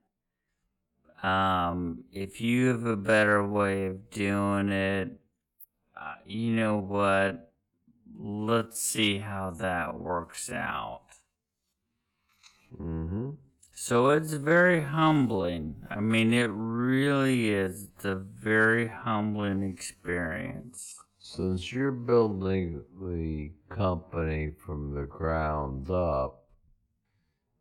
Um, if you have a better way of doing it, you know what? Let's see how that works out. Mm-hmm. So it's very humbling. I mean, it really is. It's a very humbling experience. Since you're building the company from the ground up,